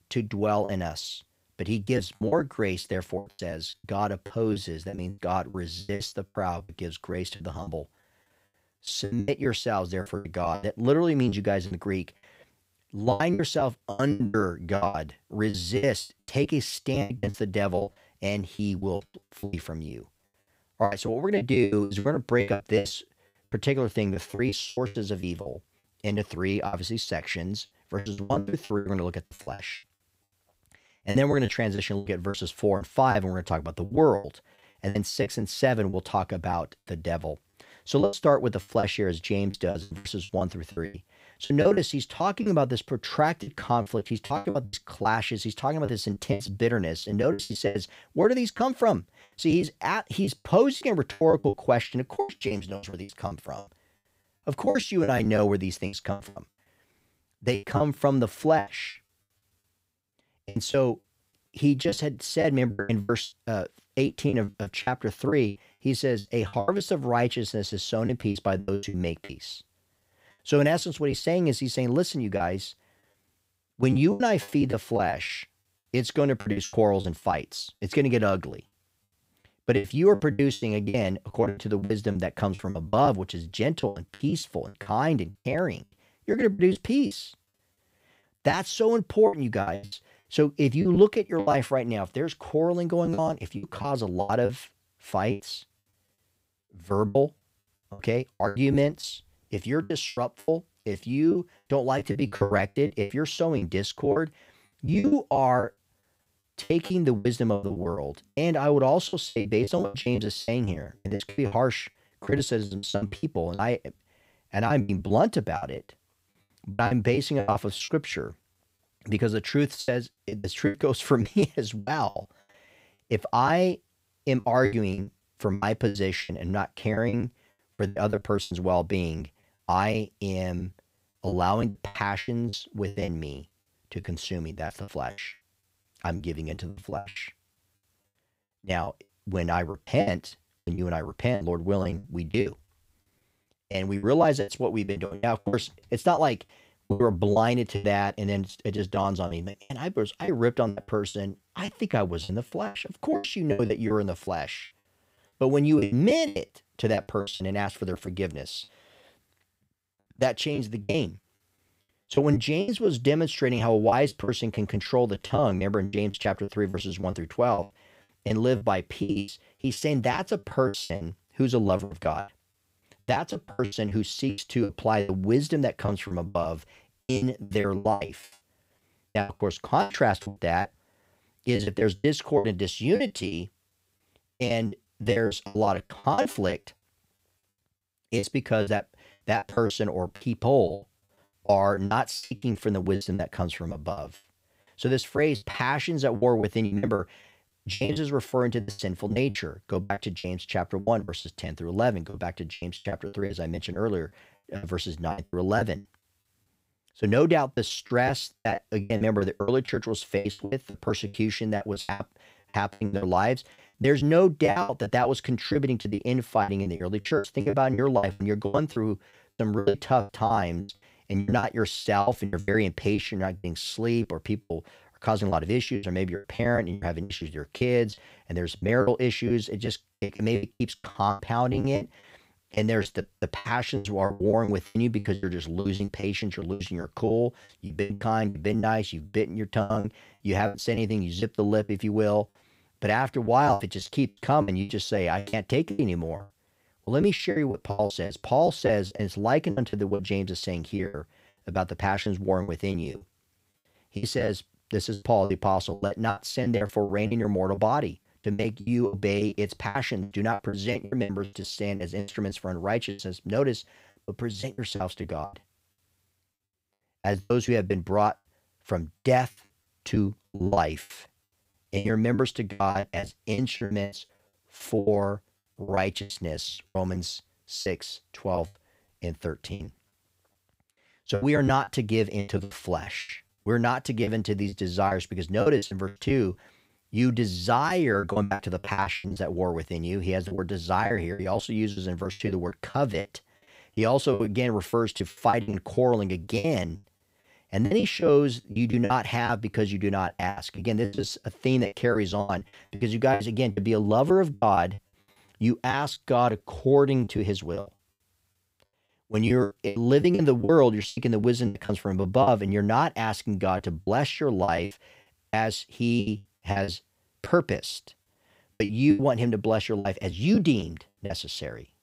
to dwell in us? But he gives more grace. Therefore, it says, God opposes. That means God resists the proud, but gives grace to the humble. Submit yourselves, therefore, to God. That literally means you guys in the Greek. Line yourself under God, resist, take a stand against the devil, and he will flee from you. All right, so what we're going to do is we're going to break up this particular thing, the three sources of evil, into three, obviously, sections. Verses one through three, we're going to look at the flesh. And then we're going to transition, look at verses four and five, and we're going to talk about the world. And then six and seven, we'll talk about the devil. So let's start with the flesh here, as James does in verses one through three. So notice he's talking about this protracted conflict. He's talking about these clashes. He's talking about this intense bitterness. And notice he says, where do these come from? See, he's, at, he's posing a rhetorical question. Of course, James knows where these come from. Of course, you and I know where these things come from. They come from the flesh. And so he just had said, remember in verse uh, 18 of, of chapter 3, he says, A harvest of righteousness is sown in peace by those who make peace. So, in essence, what he's saying is, he's saying, Listen, you guys, when you and I feed the flesh, it's going to produce quarrels and fights, it's going to get ugly. But if you are producing again, according to the wisdom that comes from above, which is gentle and peaceful and kind and caring, you're going to produce peace. That's so important, you guys. So if you look at your life right now, if there's quarreling going on, if you cause a lot of fights, verbal, okay, arguments, if you're disruptful, if you don't like to be corrected, if you're sowing discord, you are taking the wisdom of the world and i would also say based on what james is saying here and this could be harsh criticism some people and i and i'm being blunt about it but i'm basing it off of scripture because the truth says the truth goes for me as well if i am arguing for my position and not caring for the other person's well-being i am allowing the passions within me to consume me that's the flesh I'm giving into the flesh. Now, when I repent, when you and I repent, Lord willing, we do. And we realize that's what we've been doing. Now, of course, it's not like we were blinded to that and then it just dawns on me like, "Man, I was, I ripped on that person. I think I was in the flesh." Of course you know that you're in the flesh. But when you admit it to that person and ask for their forgiveness, that changed the game. So when James was demonstrating how a wise person can control the tongue, remember in James chapter three verses 1 through 12, and live by peace, he's saying that's a person who's a lover of God. That's a person who seeks to apply the wisdom that comes from above in their life. Now of course, contrast with that is if there's discord and disunity and there's a lot of conflict, it's because that that person or people, are not seeking from the wisdom that comes from above. So, this phrase, passions at war within you, remember, James is referring to the sinful nature. Go back to James chapter 1, verses 10 through 11. Go back to James chapter 3, as I mentioned earlier, uh, verses 9 through 11. So, no doubt the stress that, again, remember, the early church was faced with, the persecution that was hap- happening in their lives, there's no doubt that that was contributing to the infighting in the early church. Think about in your life when you're going through some really tough times. And you're not yourself, and you're very impatient. You're not getting sleep, or people are causing a lot of issues, or maybe you're a parent and you're having issues with your kids, and there's marital issues. It just it maybe keeps compounding it, and there's the the passions are warring within you because you're just losing patience. You're losing your cool. You've been kind. You've been nice. You've bitten your tongue. You haven't said anything. You zip the lip, if you will. But after a while, if it just keeps coming, you just say, "I can't take it anymore." Well, let me share you what Paul says. Paul says, and it's likened unto the, what James is saying here about the passions warring within you. He says, "This is Paul, the apostle. Let not sin therefore reign in your mortal body to make you obey its passions. Do not present your members to sin as instruments for unrighteousness. Notice, but present yourselves to God as those who have been brought from death to life, and your members to God as instruments for." Righteousness, Romans 6 12 and 13. So, we are not to give into the flesh, we're not to give into these desires. Because notice in verse 2, you desire going back to the passions that war within you. He has the word desire here. He also uses in verse 2 the word covet. He also again refers to fighting and quarreling again. And then he shows you do not have because you do not ask. Again, this is a theme that carries on because you guys, again, to be a lover of God. You ask God according to his will. When you're living in the world, you're seeking the wisdom that comes from above, and you're not asking God to bless your life as he has purposed, but you want him to bless your life as you deemed necessary.